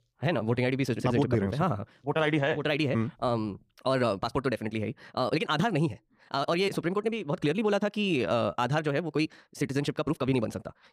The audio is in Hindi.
है ना वोटिंग आईडी भी सिटीजनशिप का, का प्रूफ है हाँ हाँ हाँ वोटर आईडी है वोटर आईडी है आम, और पासपोर्ट तो डेफिनेटली है आ, लेकिन आधार नहीं है आ, और ये सुप्रीम कोर्ट ने भी बहुत क्लियरली बोला था कि आधार जो है वो कोई सिटीजनशिप का प्रूफ कभी नहीं बन सकता